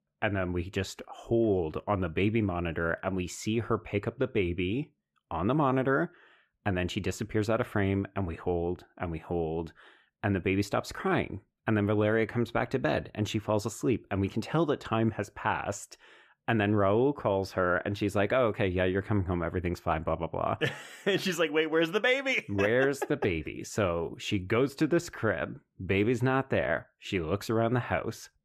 and then we just hold on the baby monitor, and we see her pick up the baby on the monitor, and then she disappears out of frame, and we hold and we hold, and the baby stops crying. And then Valeria comes back to bed and she falls asleep, and we can tell that time has passed. And then Raul calls her and she's like, oh, okay, yeah, you're coming home. Everything's fine, blah, blah, blah. and she's like, wait, where's the baby? where's the baby? So she goes to this crib. Baby's not there. She looks around the house.